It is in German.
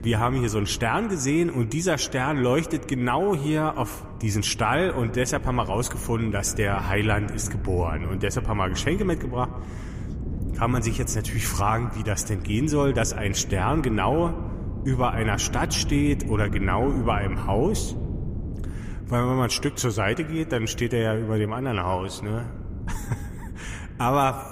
wir haben hier so einen Stern gesehen und dieser Stern leuchtet genau hier auf diesen Stall und deshalb haben wir rausgefunden, dass der Heiland ist geboren und deshalb haben wir Geschenke mitgebracht. Kann man sich jetzt natürlich fragen, wie das denn gehen soll, dass ein Stern genau über einer Stadt steht oder genau über einem Haus. Weil wenn man ein Stück zur Seite geht, dann steht er ja über dem anderen Haus, ne? Aber